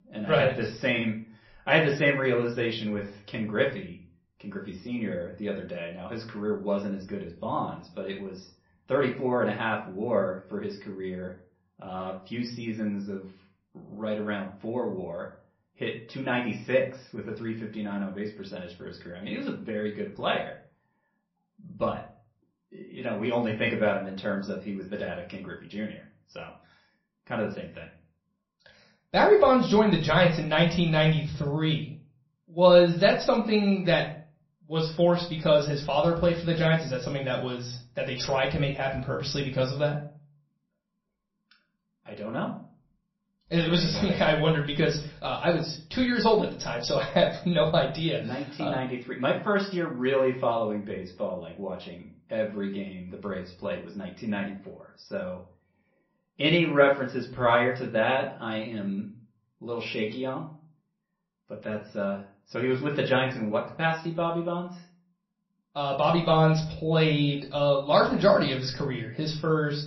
And right. I, had this same, I had the same realization with Ken Griffey, Ken Griffey Sr., the other day. Now, his career wasn't as good as Bonds, but it was 34 and a half war for his career a uh, few seasons of right around four war hit 296 with a 359 on base percentage for his career i mean he was a very good player but you know we only think about him in terms of he was the dad of king griffey jr so kind of the same thing barry bonds joined the giants in 1993 was that something that was forced because his father played for the giants is that something that was that they tried to make happen purposely because of that I don't know. It was I, just something I wondered because uh, I was two years old at the time, so I have no idea. 1993. Uh, my first year really following baseball, like watching every game the Braves played, was 1994. So any references prior to that, I am a little shaky on. But that's uh, so he was with the Giants in what capacity, Bobby Bonds? Uh, Bobby Bonds played a large majority of his career. His first